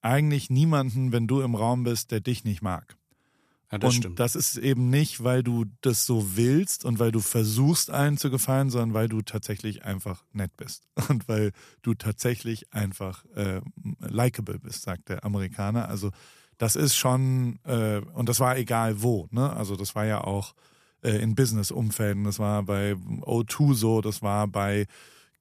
eigentlich niemanden, wenn du im Raum bist, der dich nicht mag. Ja, das und stimmt. das ist eben nicht, weil du das so willst und weil du versuchst, allen zu gefallen, sondern weil du tatsächlich einfach nett bist. Und weil du tatsächlich einfach äh, likable bist, sagt der Amerikaner. Also das ist schon äh, und das war egal wo. ne? Also das war ja auch äh, in Business-Umfällen, das war bei O2 so, das war bei